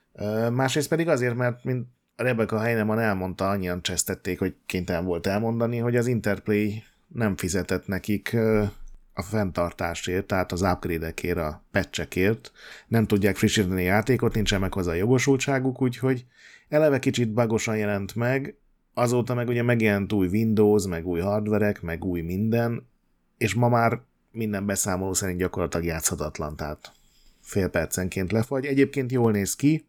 Másrészt pedig azért, mert mint Rebecca Heinemann elmondta, annyian csesztették, hogy kénytelen volt elmondani, hogy az Interplay nem fizetett nekik a fenntartásért, tehát az upgrade a pecsekért, nem tudják frissíteni a játékot, nincsen meg hozzá a jogosultságuk, úgyhogy eleve kicsit bagosan jelent meg, azóta meg ugye megjelent új Windows, meg új hardverek, meg új minden, és ma már minden beszámoló szerint gyakorlatilag játszhatatlan, tehát fél percenként lefagy. Egyébként jól néz ki,